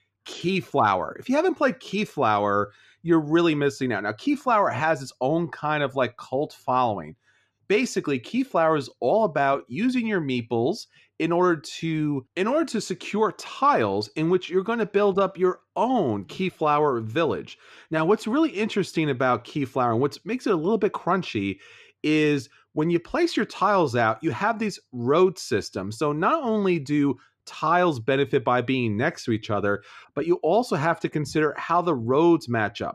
Keyflower. If you haven't played Keyflower, you're really missing out. Now, Keyflower has its own kind of like cult following. Basically, Keyflower is all about using your meeples in order to in order to secure tiles in which you're gonna build up your own keyflower village. Now, what's really interesting about Keyflower, and what makes it a little bit crunchy, is when you place your tiles out, you have these road systems. So not only do tiles benefit by being next to each other, but you also have to consider how the roads match up